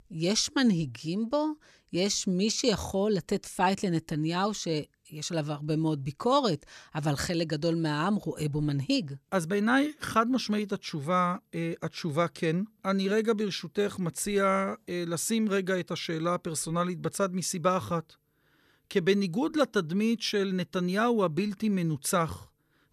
יש מנהיגים בו? יש מי שיכול לתת פייט לנתניהו, שיש עליו הרבה מאוד ביקורת, אבל חלק גדול מהעם רואה בו מנהיג? אז בעיניי, חד משמעית התשובה, התשובה כן. אני רגע, ברשותך, מציע לשים רגע את השאלה הפרסונלית בצד, מסיבה אחת. כי בניגוד לתדמית של נתניהו הבלתי מנוצח,